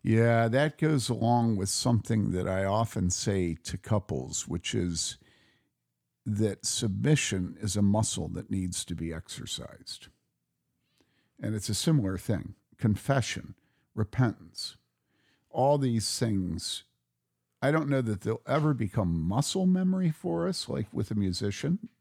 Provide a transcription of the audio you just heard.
Yeah, that goes along with something that I often say to couples, which is that submission is a muscle that needs to be exercised. And it's a similar thing confession repentance all these things i don't know that they'll ever become muscle memory for us like with a musician